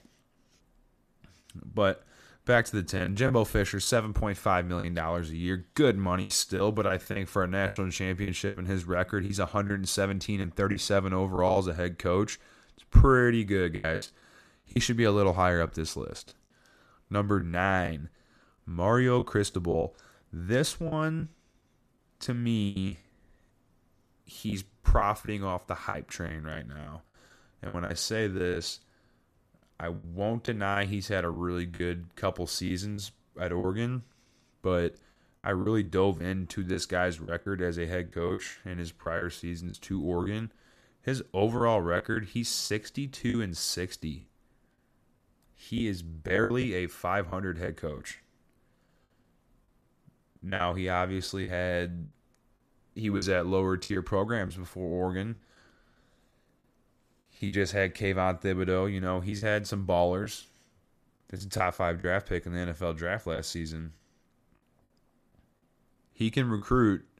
But back to the 10. Jimbo Fisher, $7.5 million a year. Good money still, but I think for a national championship and his record, he's 117 and 37 overall as a head coach. It's pretty good, guys. He should be a little higher up this list. Number nine, Mario Cristobal. This one, to me, he's profiting off the hype train right now. And when I say this, I won't deny he's had a really good couple seasons at Oregon, but I really dove into this guy's record as a head coach in his prior seasons to Oregon. His overall record, he's 62 and 60. He is barely a 500 head coach. Now he obviously had he was at lower tier programs before Oregon. He just had Kayvon Thibodeau. You know he's had some ballers. That's a top five draft pick in the NFL draft last season. He can recruit